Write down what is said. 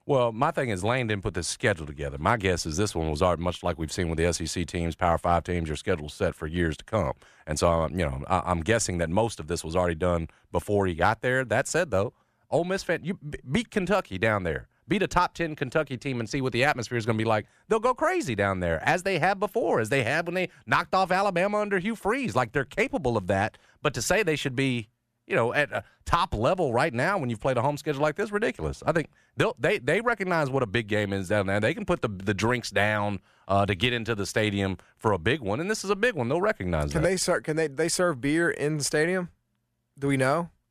Well, my thing is Lane didn't put this schedule together. My guess is this one was already much like we've seen with the SEC teams, Power Five teams. Your schedule's set for years to come, and so you know I'm guessing that most of this was already done before he got there. That said, though, Ole Miss fan, you beat Kentucky down there. Beat a top 10 Kentucky team and see what the atmosphere is going to be like. They'll go crazy down there, as they have before, as they have when they knocked off Alabama under Hugh Freeze. Like, they're capable of that. But to say they should be, you know, at a top level right now when you've played a home schedule like this ridiculous. I think they'll, they they recognize what a big game is down there. They can put the, the drinks down uh, to get into the stadium for a big one, and this is a big one. They'll recognize can that. They serve, can they, they serve beer in the stadium? Do we know?